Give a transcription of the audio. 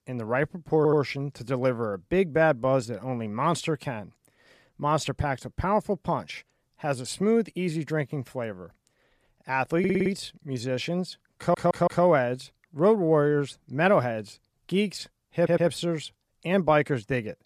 in the right proportion to deliver a big bad buzz that only Monster can. Monster packs a powerful punch, has a smooth, easy drinking flavor. Athletes, musicians, co-eds, road warriors, meadowheads, geeks, hipsters, and bikers dig it.